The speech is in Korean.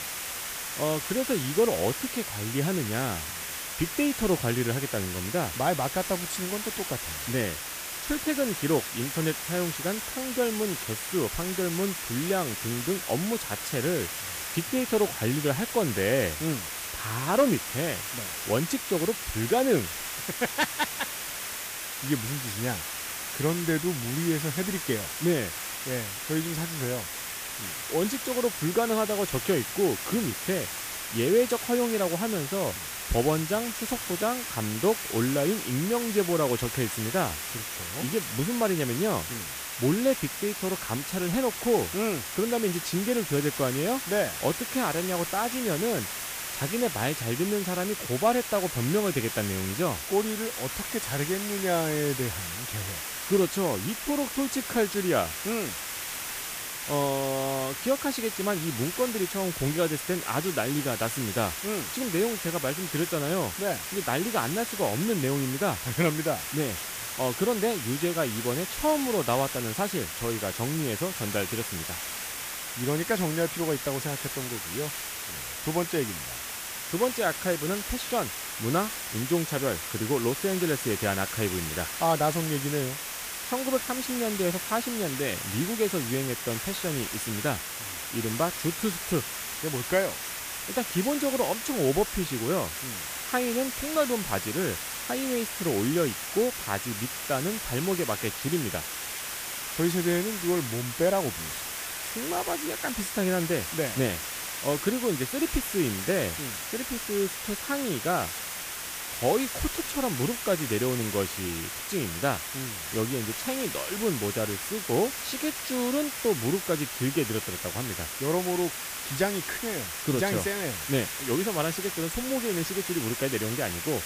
어 그래서 이걸 어떻게 관리하느냐? 음. 빅데이터로 관리를 하겠다는 겁니다. 말막 갖다 붙이는 건또 똑같아요. 네, 출퇴근 기록, 인터넷 사용 시간, 판결문 개수, 판결문 분량 등등 업무 자체를 음. 빅데이터로 관리를 할 건데 음. 바로 밑에 네. 원칙적으로 불가능. 이게 무슨 뜻이냐? 그런데도 무리해서 해드릴게요. 네. 예, 저희 좀 사주세요. 음. 원칙적으로 불가능하다고 적혀 있고, 그 밑에 예외적 허용이라고 하면서, 음. 법원장, 수석부장, 감독, 온라인, 익명제보라고 적혀 있습니다. 그렇죠. 이게 무슨 말이냐면요. 음. 몰래 빅데이터로 감찰을 해놓고, 음. 그런 다음에 이제 징계를 줘야 될거 아니에요? 네. 어떻게 알았냐고 따지면은, 자기네 말잘 듣는 사람이 고발했다고 변명을 되겠다는 내용이죠. 꼬리를 어떻게 자르겠느냐에 대한 계획. 그렇죠 이토록 솔직할 줄이야. 음. 응. 어 기억하시겠지만 이 문건들이 처음 공개가 됐을 땐 아주 난리가 났습니다. 음. 응. 지금 내용 제가 말씀 드렸잖아요. 네. 이게 난리가 안날 수가 없는 내용입니다. 당연합니다. 네. 어 그런데 유죄가 이번에 처음으로 나왔다는 사실 저희가 정리해서 전달드렸습니다. 이러니까 정리할 필요가 있다고 생각했던 거고요. 예. 두 번째 얘기입니다. 두 번째 아카이브는 패션. 문화, 인종차별 그리고 로스앤젤레스에 대한 아카이브입니다. 아, 나성 얘기네요. 1930년대에서 40년대 미국에서 유행했던 패션이 있습니다. 음. 이른바 주트 수트. 그게 뭘까요? 일단 기본적으로 엄청 오버핏이고요. 음. 하의는 통 넓은 바지를 하이웨이스트로 올려 입고 바지 밑단은 발목에밖에 줄입니다. 저희 세대에는 그걸 몸빼라고 불렀습니다. 승마바지 약간 비슷하긴 한데. 네. 네. 어 그리고 이제 쓰리피스인데 쓰리피스 음. 수트 상의가 거의 코트처럼 무릎까지 내려오는 것이 특징입니다. 음. 여기에 이제 챙이 넓은 모자를 쓰고 시계줄은 또 무릎까지 길게 늘어뜨렸다고 합니다. 여러모로 기장이 크네요. 그렇죠. 기장이 세네요. 네, 여기서 말한 시계줄은 손목에 있는 시계줄이 무릎까지 내려온 게 아니고